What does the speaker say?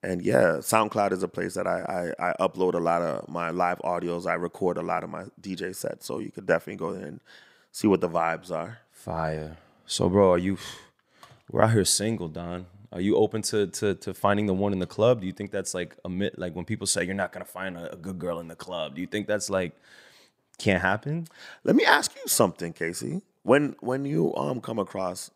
And yeah, SoundCloud is a place that I, I I upload a lot of my live audios. I record a lot of my DJ sets, so you could definitely go there and see what the vibes are. Fire. So, bro, are you... We're out here single, Don. Are you open to, to, to finding the one in the club? Do you think that's like a Like when people say you're not gonna find a, a good girl in the club, do you think that's like can't happen? Let me ask you something, Casey. When when you um, come across